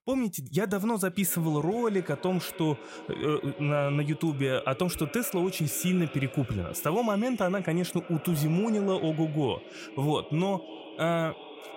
Помните, я давно записывал ролик о том, что э, на Ютубе, о том, что Тесла очень сильно перекуплена. С того момента она, конечно, утузимунила ОГУГО. Вот. Но э,